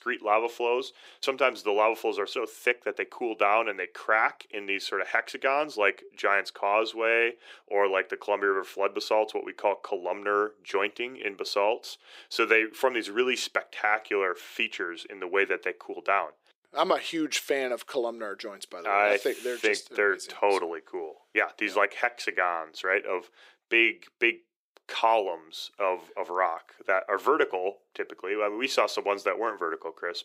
lava flows. Sometimes the lava flows are so thick that they cool down and they crack in these sort of hexagons, like Giant's Causeway or like the Columbia River flood basalts, what we call columnar jointing in basalts. So they form these really spectacular features in the way that they cool down. I'm a huge fan of columnar joints by the way. I, I think they're, think just they're totally cool. Yeah, these yeah. like hexagons, right? of big, big columns of, of rock that are vertical, typically. I mean, we saw some ones that weren't vertical, Chris,